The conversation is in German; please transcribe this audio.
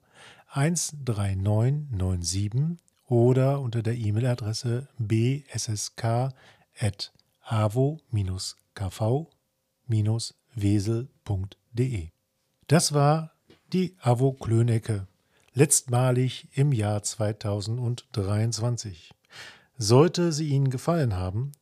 13997 oder unter der E-Mail-Adresse bssk kv weselde Das war die Avo Klönecke letztmalig im Jahr 2023. Sollte sie Ihnen gefallen haben,